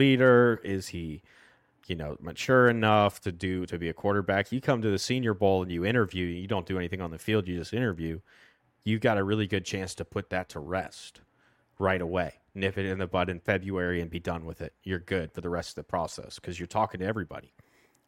Is he? You know, mature enough to do to be a quarterback. You come to the senior bowl and you interview, you don't do anything on the field, you just interview. You've got a really good chance to put that to rest right away. Nip it in the bud in February and be done with it. You're good for the rest of the process because you're talking to everybody.